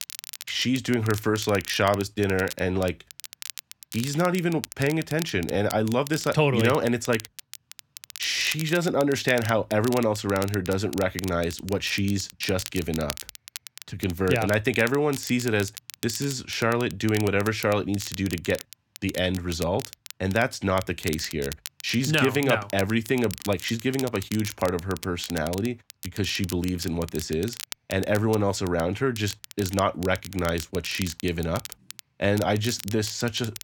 she's doing her first like Shabbos dinner and like he's not even paying attention. And I love this totally, you know, and it's like she doesn't understand how everyone else around her doesn't recognize what she's just given up. To convert, yeah. and I think everyone sees it as this is Charlotte doing whatever Charlotte needs to do to get the end result, and that's not the case here. She's no, giving no. up everything, like she's giving up a huge part of her personality because she believes in what this is, and everyone else around her just is not recognized what she's given up. And I just this such a